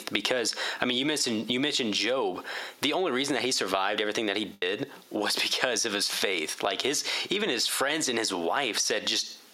because i mean you mentioned you mentioned job the only reason that he survived everything that he did was because of his faith like his even his friends and his wife said just